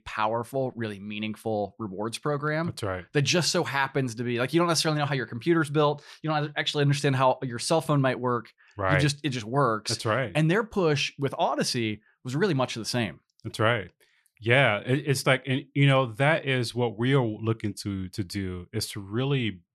powerful, really meaningful rewards program. That's right. That just so happens to be like you don't necessarily know how your computer's built. You don't actually understand how your cell phone might work. Right. It just it just works. That's right. And their push with Odyssey was really much the same. That's right." Yeah, it's like, and, you know, that is what we are looking to to do is to really